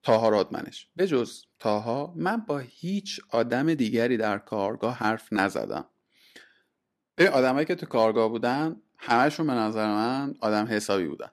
تاها راد منش بجز تاها من با هیچ آدم دیگری در کارگاه حرف نزدم به آدمایی که تو کارگاه بودن همهشون به نظر من آدم حسابی